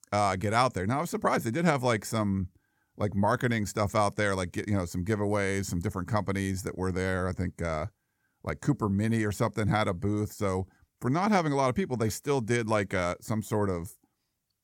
get out there. Now, I was surprised they did have like some like marketing stuff out there, like, you know, some giveaways, some different companies that were there. I think uh, like Cooper Mini or something had a booth. So, for not having a lot of people, they still did like uh, some sort of